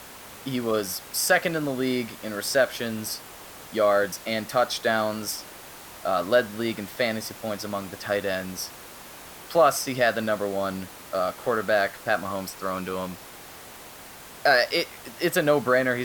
he was second in the league in receptions, yards, and touchdowns. Uh, led the league in fantasy points among the tight ends. Plus, he had the number one uh, quarterback, Pat Mahomes, thrown to him. Uh, it, it's a no brainer.